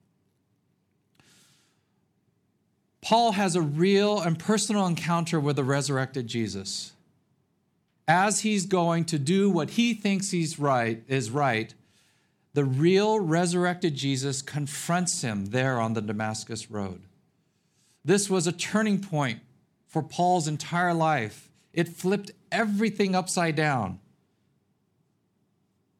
Paul has a real and personal encounter with the resurrected Jesus. As he's going to do what he thinks he's right is right, the real resurrected Jesus confronts him there on the Damascus road. This was a turning point for Paul's entire life. It flipped everything upside down.